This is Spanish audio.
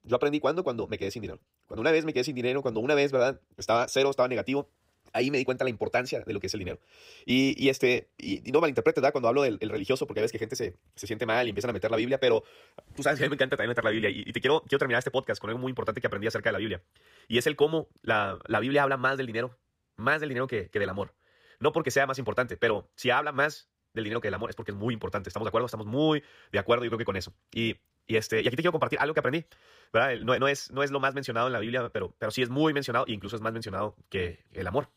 Yo aprendí cuando cuando me quedé sin dinero. Cuando una vez me quedé sin dinero, cuando una vez, ¿verdad? Estaba cero, estaba negativo. Ahí me di cuenta la importancia de lo que es el dinero. Y y este y, y no malinterpretes ¿verdad? cuando hablo del el religioso, porque hay veces que gente se, se siente mal y empiezan a meter la Biblia, pero tú sabes que a mí me encanta también meter la Biblia. Y, y te quiero, quiero terminar este podcast con algo muy importante que aprendí acerca de la Biblia. Y es el cómo la, la Biblia habla más del dinero, más del dinero que, que del amor. No porque sea más importante, pero si habla más del dinero que del amor es porque es muy importante estamos de acuerdo estamos muy de acuerdo yo creo que con eso y, y este y aquí te quiero compartir algo que aprendí ¿verdad? No, no es no es lo más mencionado en la biblia pero pero sí es muy mencionado e incluso es más mencionado que el amor